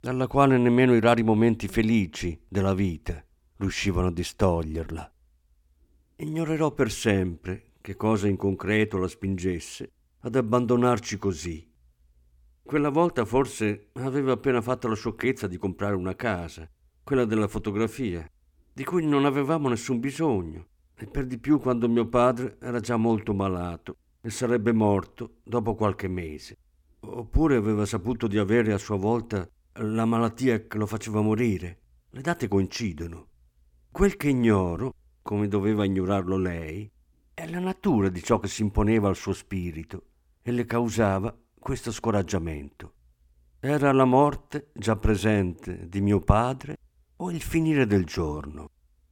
dalla quale nemmeno i rari momenti felici della vita riuscivano a distoglierla. Ignorerò per sempre che cosa in concreto la spingesse ad abbandonarci così. Quella volta forse aveva appena fatto la sciocchezza di comprare una casa, quella della fotografia, di cui non avevamo nessun bisogno, e per di più quando mio padre era già molto malato e sarebbe morto dopo qualche mese. Oppure aveva saputo di avere a sua volta la malattia che lo faceva morire. Le date coincidono. Quel che ignoro, come doveva ignorarlo lei, è la natura di ciò che si imponeva al suo spirito e le causava questo scoraggiamento. Era la morte già presente di mio padre o il finire del giorno?